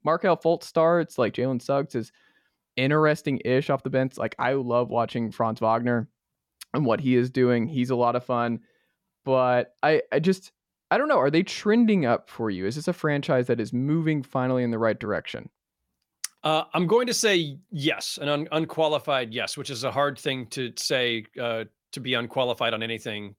Markel Fultz starts like Jalen Suggs is interesting-ish off the bench. Like I love watching Franz Wagner and what he is doing. He's a lot of fun, but I, I just I don't know. Are they trending up for you? Is this a franchise that is moving finally in the right direction? Uh, I'm going to say yes, an un- unqualified yes, which is a hard thing to say uh, to be unqualified on anything